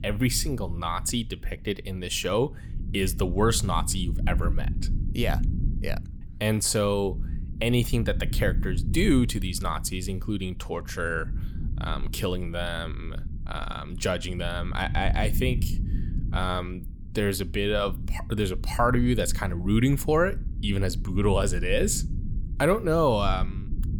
every single Nazi depicted in this show is the worst Nazi you've ever met. Yeah. Yeah. And so anything that the characters do to these Nazis, including torture, um, killing them, um, judging them, I I, I think um, there's a bit of, there's a part of you that's kind of rooting for it, even as brutal as it is. I don't know um,